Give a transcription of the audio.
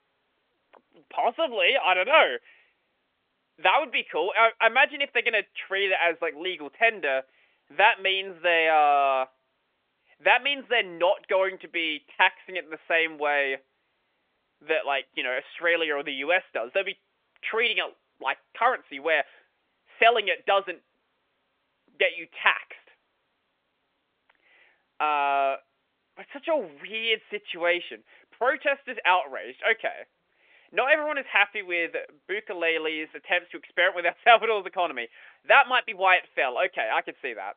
possibly i don't know that would be cool. I imagine if they're gonna treat it as like legal tender. That means they are. That means they're not going to be taxing it in the same way that, like, you know, Australia or the US does. They'll be treating it like currency, where selling it doesn't get you taxed. Uh but it's such a weird situation. Protesters outraged. Okay not everyone is happy with Bukele's attempts to experiment with el salvador's economy. that might be why it fell. okay, i could see that.